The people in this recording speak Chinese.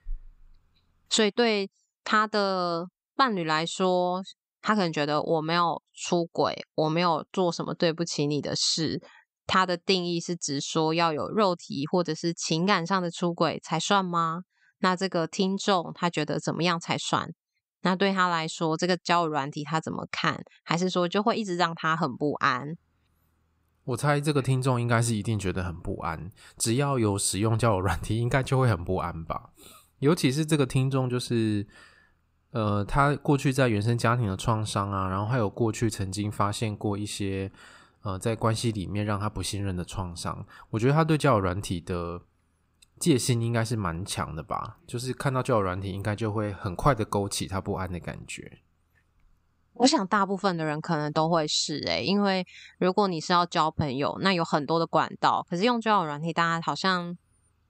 所以，对他的伴侣来说，他可能觉得我没有出轨，我没有做什么对不起你的事。他的定义是指说要有肉体或者是情感上的出轨才算吗？那这个听众他觉得怎么样才算？那对他来说，这个交友软体他怎么看？还是说就会一直让他很不安？我猜这个听众应该是一定觉得很不安，只要有使用交友软体，应该就会很不安吧。尤其是这个听众，就是呃，他过去在原生家庭的创伤啊，然后还有过去曾经发现过一些呃，在关系里面让他不信任的创伤，我觉得他对交友软体的戒心应该是蛮强的吧。就是看到交友软体，应该就会很快的勾起他不安的感觉。我想大部分的人可能都会是哎、欸，因为如果你是要交朋友，那有很多的管道，可是用交友软体，大家好像。